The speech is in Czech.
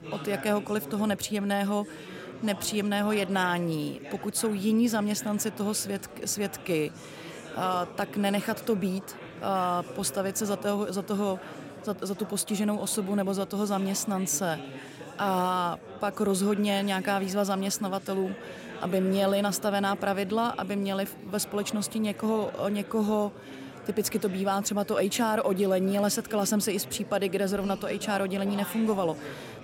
od jakéhokoliv toho nepříjemného nepříjemného jednání. Pokud jsou jiní zaměstnanci toho svědk, svědky, a, tak nenechat to být, a, postavit se za, toho, za, toho, za, toho, za, za tu postiženou osobu nebo za toho zaměstnance. a pak rozhodně nějaká výzva zaměstnavatelů, aby měli nastavená pravidla, aby měli ve společnosti někoho, někoho. Typicky to bývá třeba to HR oddělení, ale setkala jsem se i s případy, kde zrovna to HR oddělení nefungovalo.